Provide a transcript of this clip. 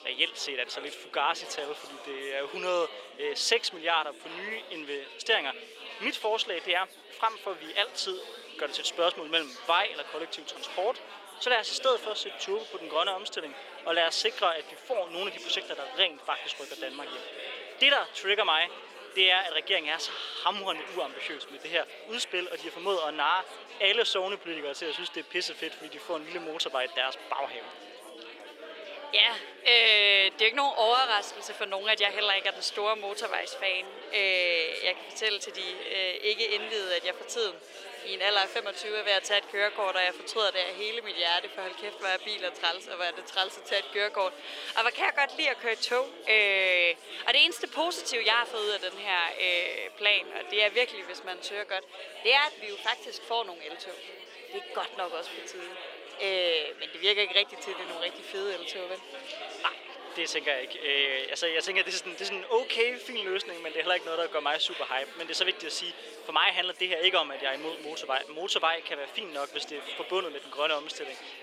Reelt set er det så lidt fugars tal, fordi det er 106 milliarder på nye investeringer. Mit forslag det er, frem for at vi altid gør det til et spørgsmål mellem vej eller kollektiv transport, så lad os i stedet for at sætte turbe på den grønne omstilling, og lad os sikre, at vi får nogle af de projekter, der rent faktisk rykker Danmark hjem. Det, der trigger mig, det er, at regeringen er så hamrende uambitiøs med det her udspil, og de har formået at narre alle sovende politikere til at synes, det er pissefedt, fordi de får en lille motorvej i deres baghave. Ja, yeah, øh, det er jo ikke nogen overraskelse for nogen, at jeg heller ikke er den store motorvejsfan. Øh, jeg kan fortælle til de øh, ikke indvidede, at jeg for tiden i en alder af 25 er ved at tage et kørekort, og jeg fortræder det af hele mit hjerte, for hold kæft, hvor jeg bil og træls, og hvor det træls at tage et kørekort. Og hvor kan jeg godt lide at køre tog? Øh, og det eneste positive, jeg har fået ud af den her øh, plan, og det er virkelig, hvis man søger godt, det er, at vi jo faktisk får nogle eltog. Og det er godt nok også på tide. Men det virker ikke rigtigt til. At det er nogle rigtig fede eller vel? Nej, det tænker jeg ikke. Øh, altså, jeg tænker, at det er sådan en okay, fin løsning, men det er heller ikke noget, der gør mig super hype. Men det er så vigtigt at sige, for mig handler det her ikke om, at jeg er imod motorvej. Motorvej kan være fint nok, hvis det er forbundet med den grønne omstilling.